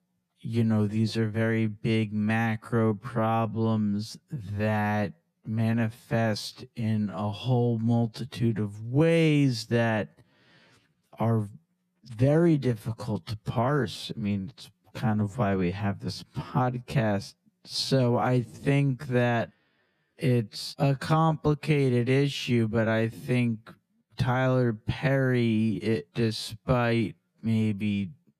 You know, these are very big macro problems that manifest in a whole multitude of ways that are very difficult to parse. I mean, it's kind of why we have this podcast. So I think that it's a complicated issue, but I think Tyler Perry, it, despite maybe